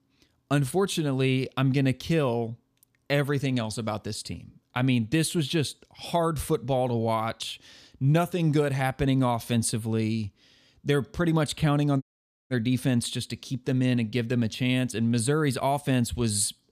Unfortunately, I'm going to kill everything else about this team. I mean, this was just hard football to watch. Nothing good happening offensively. They're pretty much counting on their defense just to keep them in and give them a chance. And Missouri's offense was.